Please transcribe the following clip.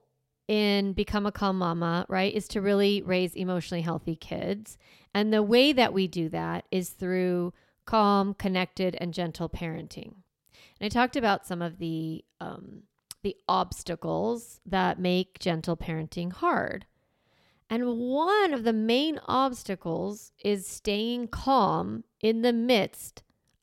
in become a calm mama, right, is to really raise emotionally healthy kids, and the way that we do that is through calm, connected, and gentle parenting. And I talked about some of the um, the obstacles that make gentle parenting hard. And one of the main obstacles is staying calm in the midst